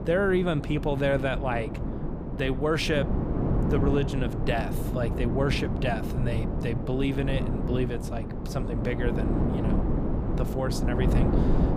there are even people there that like they worship the religion of death. Like they worship death and they they believe in it and believe it's like something bigger than you know the force and everything.